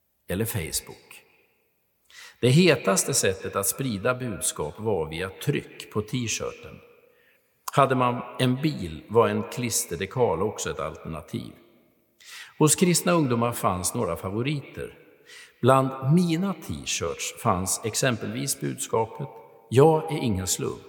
eller Facebook. Det hetaste sättet att sprida budskap var via tryck på t-shirten. Hade man en bil var en klisterdekal också ett alternativ. Hos kristna ungdomar fanns några favoriter. Bland mina t-shirts fanns exempelvis budskapet ”Jag är ingen